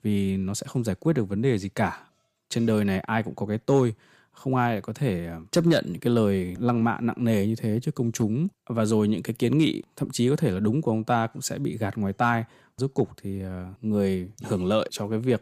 vì nó sẽ không giải quyết được vấn đề gì cả Trên đời này ai cũng có cái tôi Không ai có thể chấp nhận những cái lời lăng mạ nặng nề như thế trước công chúng Và rồi những cái kiến nghị thậm chí có thể là đúng của ông ta cũng sẽ bị gạt ngoài tai Rốt cục thì người hưởng lợi cho cái